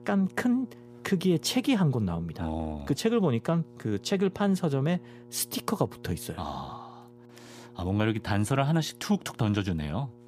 큰 크기의 책이 한권 나옵니다. 오. 그 책을 보니까 그 책을 판 서점에 스티커가 붙어 있어요. 아. 아, 뭔가 이렇게 단서를 하나씩 툭툭 던져주네요.